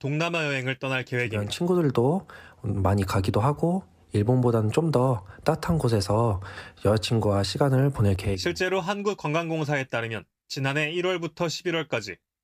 여행을 떠날 계획입니다. 친구들도 많이 가기도 하고 일본보다는 좀더 따뜻한 곳에서 여자친구와 시간을 보낼 계획입니다. 실제로 한국관광공사에 따르면 지난해 1월부터 11월까지